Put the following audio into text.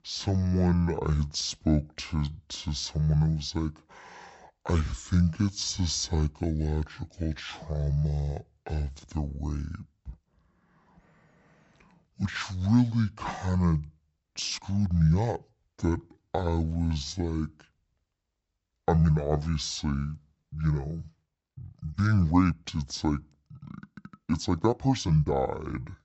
someone i had spoke to, to someone who was like i think it's the psychological trauma of the rape which really kind of screwed me up that i was like i mean obviously you know being raped it's like it's like that person died